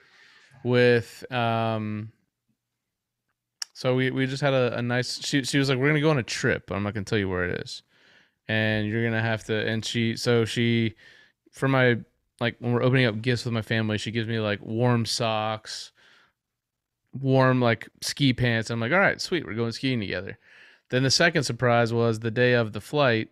with, um, so we, we just had a, a nice, she, she was like, we're going to go on a trip. I'm not going to tell you where it is. And you're going to have to. And she, so she, for my, like, when we're opening up gifts with my family, she gives me, like, warm socks, warm, like, ski pants. And I'm like, all right, sweet. We're going skiing together. Then the second surprise was the day of the flight,